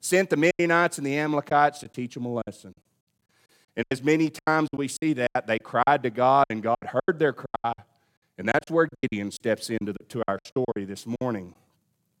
sent the Midianites and the Amalekites to teach them a lesson. And as many times we see that, they cried to God and God heard their cry. And that's where Gideon steps into the, to our story this morning.